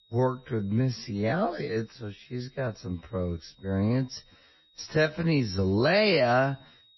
Worked with Missy Elliott, so she's got some pro experience. Stephanie Zalea,